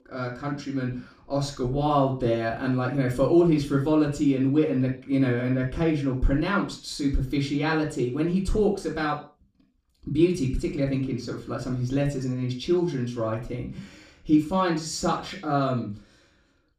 uh, countryman, oscar wilde there and like you know for all his frivolity and wit and you know an occasional pronounced superficiality when he talks about beauty particularly i think in sort of like some of his letters and in his children's writing he finds such um